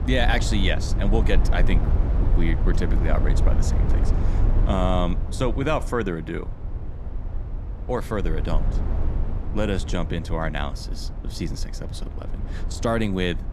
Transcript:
Yeah, actually, yes. And we'll get, I think we, we're typically outraged by the same things. Um, so without further ado, or further ado, don't, let us jump into our analysis of season six, episode eleven. Starting with